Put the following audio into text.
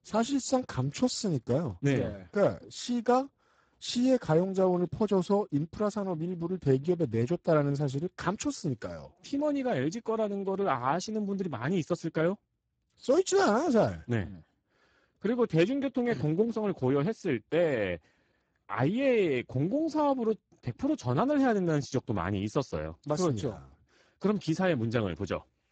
사실상 감췄으니까요. 네. 네. 그니까, 러 시가, 시의 가용자원을 퍼줘서 인프라 산업 일부를 대기업에 내줬다라는 사실을 감췄으니까요. 팀원이가 LG 거라는 거를 아시는 분들이 많이 있었을까요? 써있지도 않아, 잘. 네. 음. 그리고 대중교통의 음. 공공성을 고려했을 때, 아예 공공사업으로 100% 전환을 해야 된다는 지적도 많이 있었어요. 맞습니다. 그렇죠. 그럼 기사의 문장을 보죠.